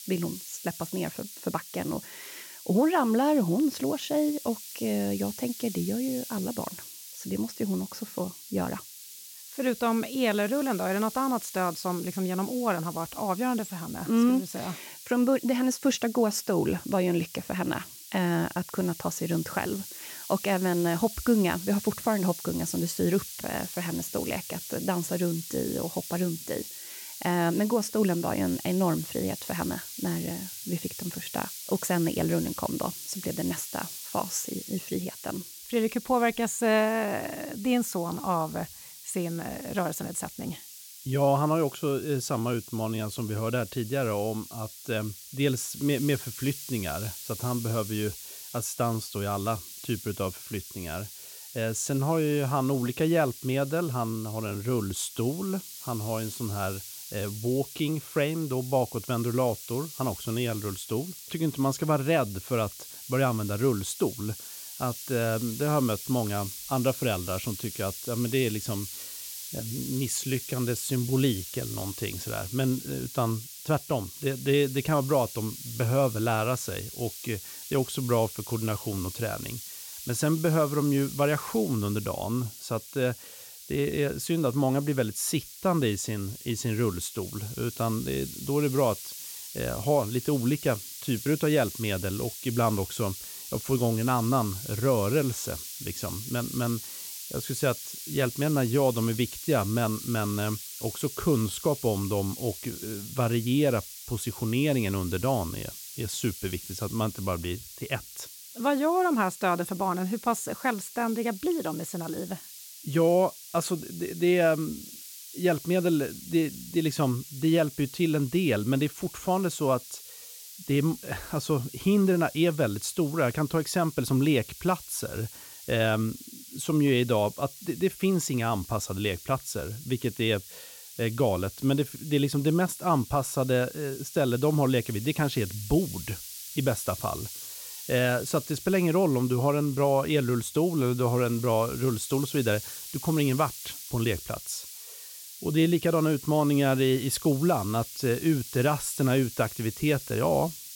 vill hon släppas ner för, för backen. Och, och hon ramlar, hon slår sig och eh, jag tänker, det gör ju alla barn. Så det måste ju hon också få göra. Förutom elrullen, då, är det något annat stöd som liksom genom åren har varit avgörande för henne? Skulle mm. säga? För bör, det hennes första gåstol var ju en lycka för henne. Eh, att kunna ta sig runt själv. Och även hoppgunga. Vi har fortfarande hoppgunga som vi syr upp eh, för hennes storlek. Att dansa runt i och hoppa runt i. Eh, men gåstolen var ju en enorm frihet för henne när eh, vi fick de första. Och sen när elrullen kom då, så blev det nästa fas i, i friheten. Fredrik, hur påverkas eh, din son av sin Ja, Han har ju också eh, samma utmaningar som vi hörde här tidigare. om att eh, Dels med, med förflyttningar. Så att Han behöver ju assistans då i alla typer av förflyttningar. Eh, sen har ju han olika hjälpmedel. Han har en rullstol. Han har en sån här eh, walking frame, bakåtvänd rullator. Han har också en elrullstol. Jag tycker inte man ska vara rädd för att börja använda rullstol. Att eh, Det har mött många andra föräldrar som tycker att ja, men det är liksom en misslyckande symbolik eller någonting sådär. Men utan, tvärtom, det, det, det kan vara bra att de behöver lära sig och eh, det är också bra för koordination och träning. Men sen behöver de ju variation under dagen så att, eh, det är synd att många blir väldigt sittande i sin, i sin rullstol. Utan det, då är det bra att ha lite olika typer av hjälpmedel och ibland också få igång en annan rörelse. Liksom. Men, men jag skulle säga att hjälpmedlen, ja de är viktiga, men, men också kunskap om dem och variera positioneringen under dagen är, är superviktigt, så att man inte bara blir till ett. Vad gör de här stöden för barnen? Hur pass självständiga blir de i sina liv? Ja, alltså det... det, det är... Hjälpmedel, det, det, liksom, det hjälper ju till en del, men det är fortfarande så att det är, alltså, hindren är väldigt stora. Jag kan ta exempel som lekplatser. Eh, som ju är idag, att det, det finns inga anpassade lekplatser, vilket är eh, galet. Men det, det, är liksom det mest anpassade eh, stället de har att leka vid, det kanske är ett bord, i bästa fall. Eh, så att det spelar ingen roll om du har en bra elrullstol, eller du har en bra rullstol och så vidare. Du kommer ingen vart på en lekplats. Och Det är likadana utmaningar i, i skolan, att uh, uterasterna, ut aktiviteter. ja,